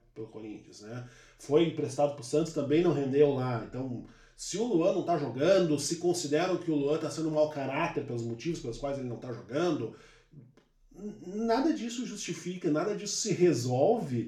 pelo Corinthians. Né? Foi emprestado para o Santos, também não rendeu lá. Então, se o Luan não está jogando, se consideram que o Luan está sendo um mau caráter pelos motivos pelos quais ele não está jogando. Nada disso justifica, nada disso se resolve